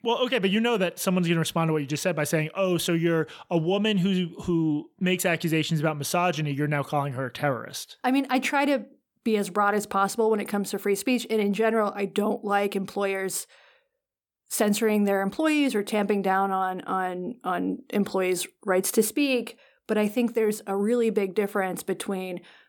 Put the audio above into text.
Well, okay, but you know that someone's going to respond to what you just said by saying, "Oh, so you're a woman who who makes accusations about misogyny, you're now calling her a terrorist." I mean, I try to be as broad as possible when it comes to free speech and in general, I don't like employers censoring their employees or tamping down on on on employees' rights to speak, but I think there's a really big difference between